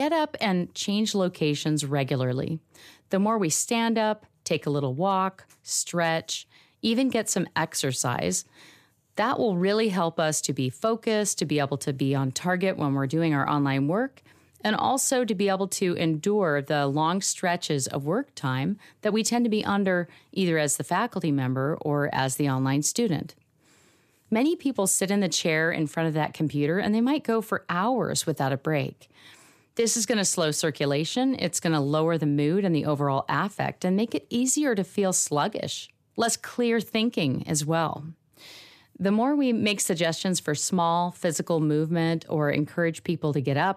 up and change locations regularly. The more we stand up, take a little walk, stretch, even get some exercise, that will really help us to be focused, to be able to be on target when we're doing our online work, and also to be able to endure the long stretches of work time that we tend to be under either as the faculty member or as the online student. Many people sit in the chair in front of that computer and they might go for hours without a break. This is going to slow circulation. It's going to lower the mood and the overall affect and make it easier to feel sluggish, less clear thinking as well. The more we make suggestions for small physical movement or encourage people to get